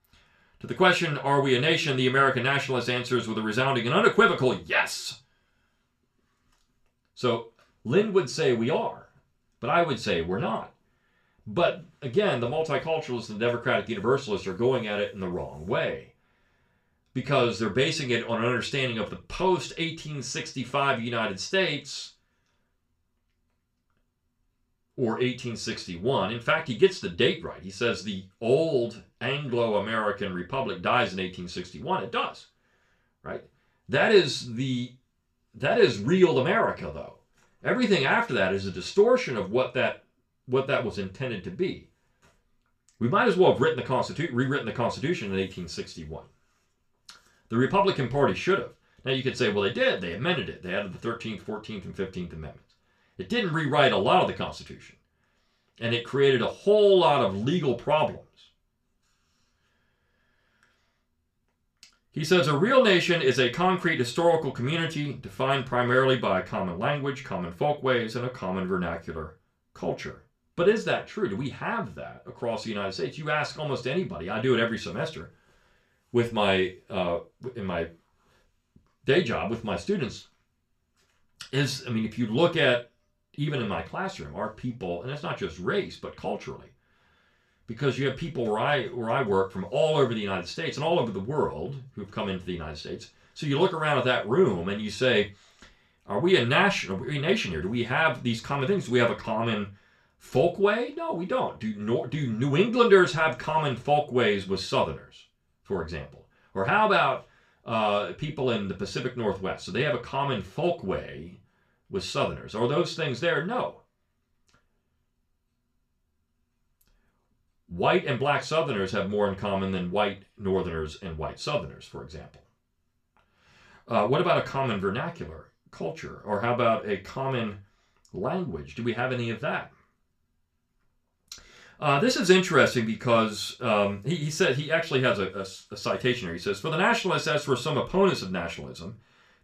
To the question, Are we a nation? the American nationalist answers with a resounding and unequivocal yes. So, Lynn would say we are, but I would say we're not but again the multiculturalists and the democratic universalists are going at it in the wrong way because they're basing it on an understanding of the post-1865 united states or 1861 in fact he gets the date right he says the old anglo-american republic dies in 1861 it does right that is the that is real america though everything after that is a distortion of what that what that was intended to be, we might as well have written the Constitu- rewritten the Constitution in 1861. The Republican Party should have. Now you could say, well, they did. They amended it. They added the 13th, 14th, and 15th Amendments. It didn't rewrite a lot of the Constitution, and it created a whole lot of legal problems. He says a real nation is a concrete historical community defined primarily by a common language, common folkways, and a common vernacular culture but is that true do we have that across the united states you ask almost anybody i do it every semester with my uh, in my day job with my students is i mean if you look at even in my classroom are people and it's not just race but culturally because you have people where i where i work from all over the united states and all over the world who have come into the united states so you look around at that room and you say are we a nation are we a nation here do we have these common things do we have a common folkway? no, we don't. Do, Nor- do new englanders have common folkways with southerners, for example? or how about uh, people in the pacific northwest? do so they have a common folk way with southerners? or those things there? no. white and black southerners have more in common than white northerners and white southerners, for example. Uh, what about a common vernacular culture? or how about a common language? do we have any of that? Uh, this is interesting because um, he, he says, he actually has a, a, a citation here. He says, for the nationalists, as for some opponents of nationalism,